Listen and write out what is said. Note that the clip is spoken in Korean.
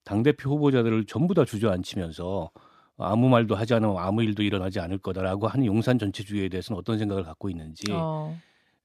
당 대표 후보자들을 전부 다 주저앉히면서 아무 말도 하지 않으면 아무 일도 일어나지 않을 거다라고 하는 용산 전체주의에 대해서는 어떤 생각을 갖고 있는지. 어.